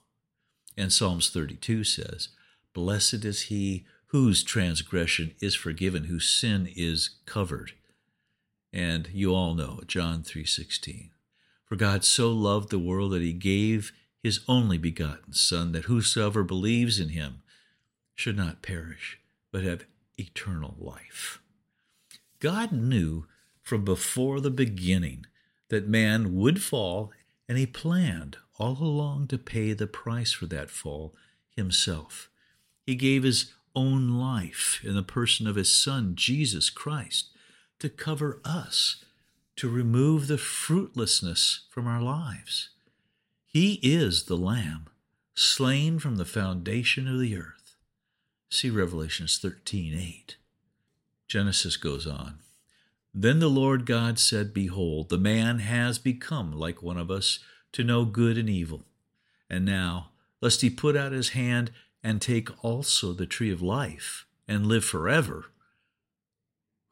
and psalms 32 says blessed is he whose transgression is forgiven whose sin is covered and you all know john 3:16 for god so loved the world that he gave his only begotten son that whosoever believes in him should not perish but have eternal life god knew from before the beginning that man would fall and he planned all along to pay the price for that fall himself he gave his own life in the person of his son Jesus Christ to cover us to remove the fruitlessness from our lives he is the lamb slain from the foundation of the earth see revelation 13:8 genesis goes on then the lord god said behold the man has become like one of us to know good and evil and now lest he put out his hand and take also the tree of life and live forever.